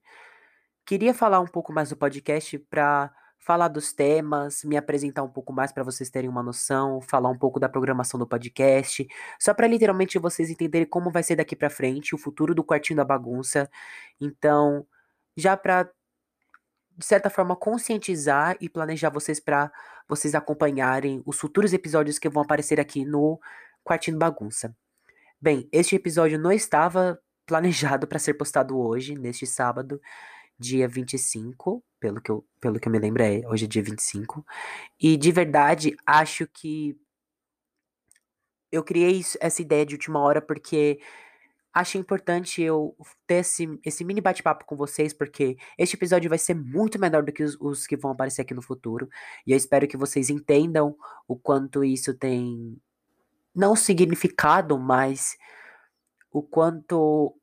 Queria falar um pouco mais do podcast para falar dos temas, me apresentar um pouco mais para vocês terem uma noção, falar um pouco da programação do podcast, só para literalmente vocês entenderem como vai ser daqui para frente, o futuro do Quartinho da Bagunça. Então, já para de certa forma conscientizar e planejar vocês para vocês acompanharem os futuros episódios que vão aparecer aqui no Quartinho da Bagunça. Bem, este episódio não estava planejado para ser postado hoje, neste sábado, dia 25. Pelo que, eu, pelo que eu me lembro é hoje é dia 25. E, de verdade, acho que... Eu criei isso, essa ideia de última hora porque... acho importante eu ter esse, esse mini bate-papo com vocês. Porque este episódio vai ser muito melhor do que os, os que vão aparecer aqui no futuro. E eu espero que vocês entendam o quanto isso tem... Não significado, mas... O quanto